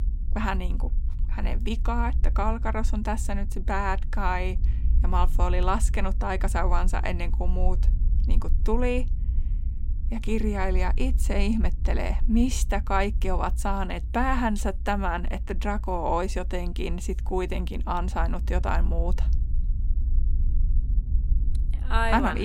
vähän niin kuin hänen vikaa, että Kalkaros on tässä nyt se bad guy ja Malfo oli laskenut aikasauvansa ennen kuin muut niin kuin tuli. Ja kirjailija itse ihmettelee, mistä kaikki ovat saaneet päähänsä tämän, että Draco olisi jotenkin sitten kuitenkin ansainnut jotain muuta. Aivan, hän on